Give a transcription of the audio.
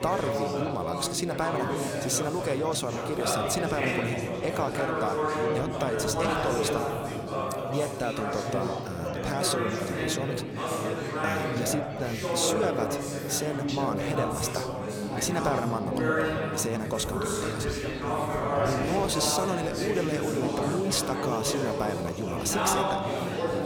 Jumalaa, koska siinä päivänä, siis siinä lukee Joosuan kirjassa, että siinä päivänä, kun he ekaa kertaa, he ottaa itse asiassa ehtoollista, viettää ton tota, uh, the Passover, mikä se onkaan suomeksi, uh, ja sitten syövät sen maan hedelmästä, ja siinä päivänä manna loppuu, ja se ei enää koskaan tullut takaisin. Niin Mooses sanoi niille uudelleen ja uudelleen, että muistakaa sinä päivänä Jumala, siksi että...